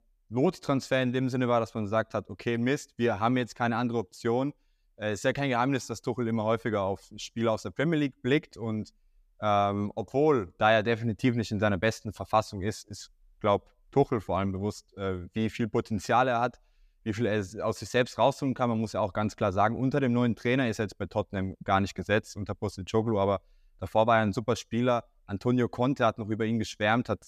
Nottransfer in dem Sinne war, dass man gesagt hat, okay Mist, wir haben jetzt keine andere Option. Es äh, ist ja kein Geheimnis, dass Tuchel immer häufiger auf Spiele aus der Premier League blickt und ähm, obwohl da er definitiv nicht in seiner besten Verfassung ist, ist glaub, Tuchel vor allem bewusst, äh, wie viel Potenzial er hat, wie viel er aus sich selbst rausholen kann. Man muss ja auch ganz klar sagen, unter dem neuen Trainer ist er jetzt bei Tottenham gar nicht gesetzt, unter Positoglu, aber Davor war er ein super Spieler. Antonio Conte hat noch über ihn geschwärmt, hat